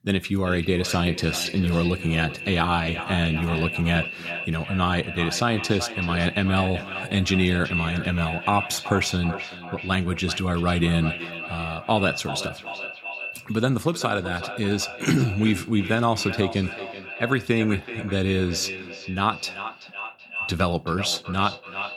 than if you are a data scientist and you are looking at ai and you are looking at you know am i a data scientist am i an ml engineer am i an ml ops person what languages do i write in uh, all that sort of stuff but then the flip side of that is we've we've then also taken Everything that is not developers, not